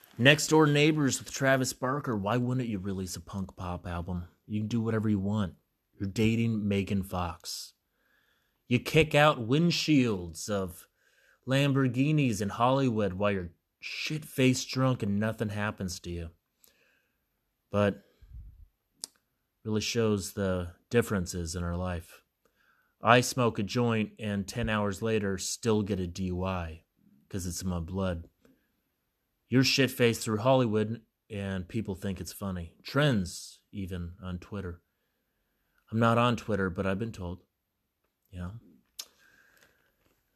Next door neighbors with Travis Barker, why wouldn't you release a punk pop album? You can do whatever you want. You're dating Megan Fox. You kick out windshields of Lamborghinis in Hollywood while you're shit-faced drunk and nothing happens to you. But really shows the differences in our life. I smoke a joint and 10 hours later still get a DUI because it's in my blood your shit-faced through hollywood and people think it's funny trends even on twitter i'm not on twitter but i've been told yeah